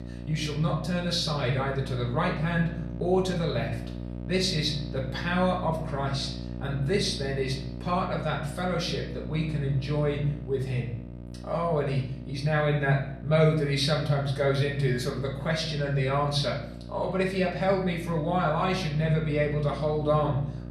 you shall not turn aside either to the right hand or to the left this is the power of Christ, and this then is part of that fellowship that we can enjoy with him. Oh, and he, he's now in that mode that he sometimes goes into the sort of the question and the answer. Oh, but if he upheld me for a while, I should never be able to hold on.